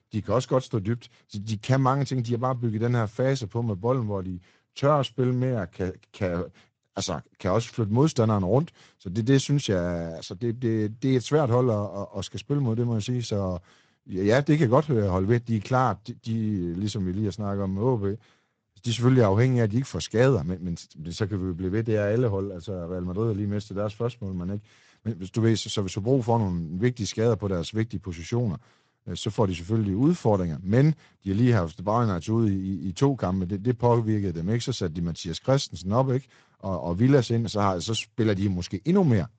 de kan også godt stå dybt. Så de kan mange ting, de har bare bygget den her fase på med bolden, hvor de tør at spille mere, og kan, kan, altså, kan også flytte modstanderen rundt. Så det, det synes jeg, altså, det, det, det er et svært hold at, at, at skal spille mod, det må jeg sige. Så ja, det kan godt holde ved. De er klart, de, de, ligesom vi lige har snakket om med OB, de er selvfølgelig afhængige af, at de ikke får skader, men, men det, så kan vi jo blive ved, det er alle hold. Altså, Real Madrid har lige mistet deres første mål, man ikke. Men hvis du ved, så, hvis du bruger for nogle vigtige skader på deres vigtige positioner, så får de selvfølgelig udfordringer, men de har lige haft bare en ud i, i, i to kampe, det, det, påvirkede dem ikke, så satte de Mathias Christensen op, ikke? Og, og Villas ind, så, har, så spiller de måske endnu mere